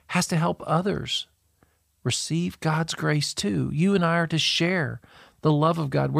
has to help others receive God's grace too. You and I are to share the love of God.